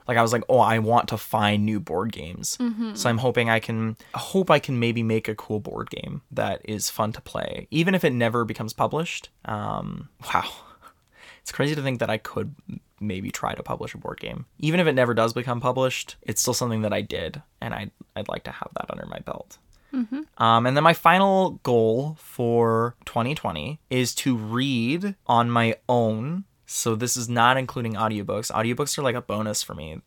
like I was like, oh, I want to find new board games mm-hmm. so I'm hoping I can I hope I can maybe make a cool board game that is fun to play even if it never becomes published. Um, wow it's crazy to think that i could maybe try to publish a board game even if it never does become published it's still something that i did and i'd, I'd like to have that under my belt mm-hmm. um, and then my final goal for 2020 is to read on my own so this is not including audiobooks audiobooks are like a bonus for me